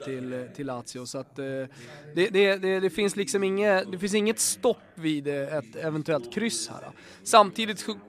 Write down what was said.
till, till Lazio, så att eh, det, det, det, det finns liksom inget, det finns inget stopp vid ett eventuellt kryss här. Då. Samtidigt